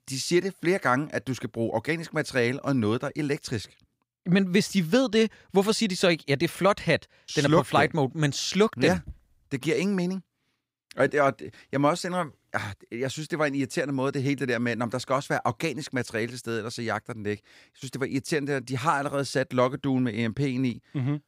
de siger det flere gange, at du skal bruge organisk materiale og noget der er elektrisk. Men hvis de ved det, hvorfor siger de så ikke, ja det er flot hat, sluk den er på flight mode, det. men sluk den. Ja, det giver ingen mening. Og, det, og det, jeg må også indrømme, jeg, jeg synes det var en irriterende måde det hele det der med, om der skal også være organisk materiale til sted eller så jagter den det ikke. Jeg synes det var irriterende, at de har allerede sat Lokkeduen med EMP'en i,